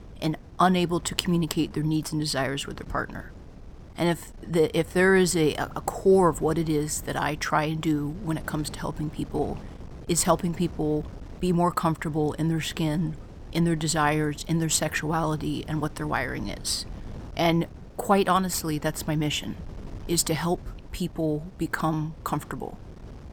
and unable to communicate their needs and desires with their partner and if, the, if there is a, a core of what it is that i try and do when it comes to helping people is helping people be more comfortable in their skin in their desires in their sexuality and what their wiring is and quite honestly that's my mission is to help people become comfortable